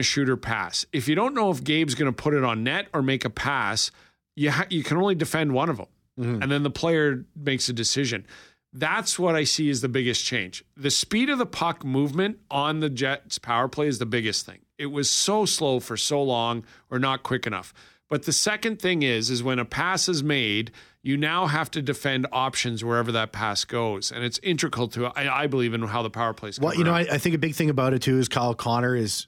to shoot or pass, if you don't know if Gabe's going to put it on net or make a pass, you—you ha- you can only defend one of them. Mm-hmm. And then the player makes a decision. That's what I see is the biggest change. The speed of the puck movement on the Jets' power play is the biggest thing. It was so slow for so long, or not quick enough. But the second thing is, is when a pass is made, you now have to defend options wherever that pass goes, and it's integral to. I, I believe in how the power plays. Well, you around. know, I, I think a big thing about it too is Kyle Connor is